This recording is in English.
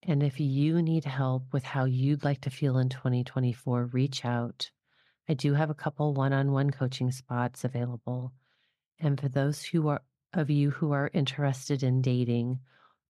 and if you need help with how you'd like to feel in 2024 reach out i do have a couple one-on-one coaching spots available and for those who are of you who are interested in dating